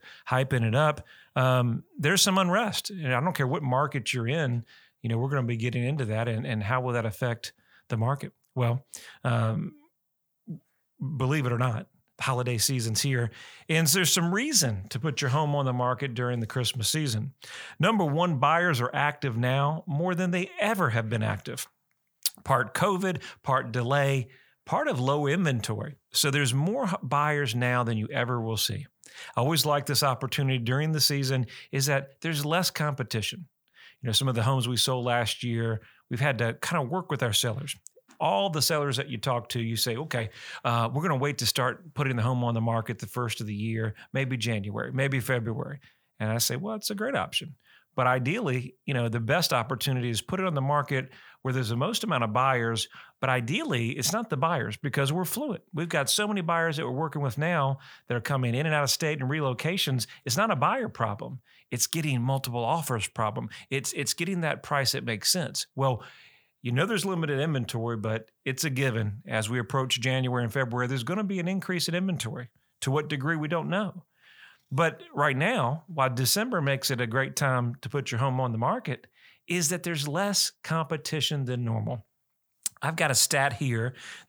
hyping it up um, there's some unrest and i don't care what market you're in you know we're gonna be getting into that and, and how will that affect the market well um, believe it or not holiday season's here and so there's some reason to put your home on the market during the christmas season number one buyers are active now more than they ever have been active part covid part delay part of low inventory so there's more buyers now than you ever will see i always like this opportunity during the season is that there's less competition you know, some of the homes we sold last year, we've had to kind of work with our sellers. All the sellers that you talk to, you say, okay, uh, we're going to wait to start putting the home on the market the first of the year, maybe January, maybe February. And I say, well, it's a great option. But ideally, you know, the best opportunity is put it on the market where there's the most amount of buyers. But ideally, it's not the buyers because we're fluent. We've got so many buyers that we're working with now that are coming in and out of state and relocations. It's not a buyer problem. It's getting multiple offers problem. It's it's getting that price that makes sense. Well, you know there's limited inventory, but it's a given as we approach January and February. There's gonna be an increase in inventory. To what degree, we don't know. But right now, while December makes it a great time to put your home on the market, is that there's less competition than normal. I've got a stat here